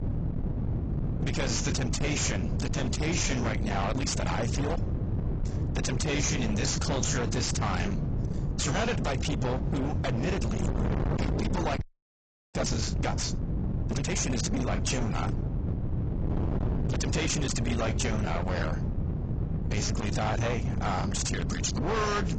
Because the temptation, the temptation right now, at least that I feel, the temptation in this culture at this time, surrounded by people who admittedly hate people like us as guts, the temptation is to be like Jonah. The temptation is to be like Jonah, where basically thought hey uh, i'm just here to preach the word